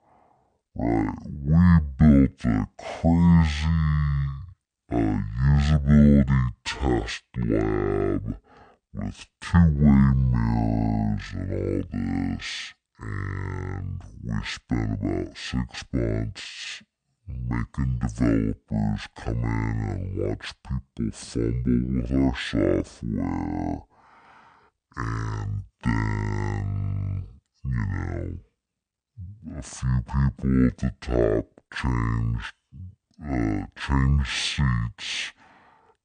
right we built a crazy uh, usability test lab with two-way mirrors and all this and we spent about six months making developers come in and watch people fumble with our software and then you know a few people at the top changed, uh, changed seats